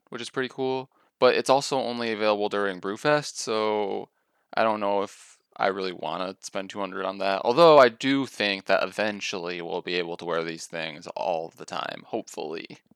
which is pretty cool. But it's also only available during Brewfest, so I don't know if I really wanna spend 200 on that. Although I do think that eventually we'll be able to wear these things all the time. Hopefully,